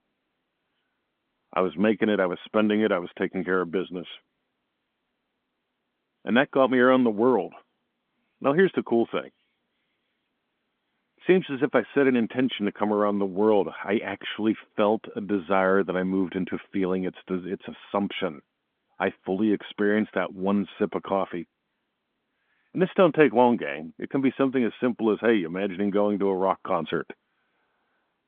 I was making it. I was spending it. I was taking care of business, and that got me around the world. Now, here's the cool thing. It seems as if I set an intention to come around the world. I actually felt a desire that I moved into feeling. It's its assumption. I fully experienced that one sip of coffee. And this don't take long, gang. It can be something as simple as, hey, imagining going to a rock concert.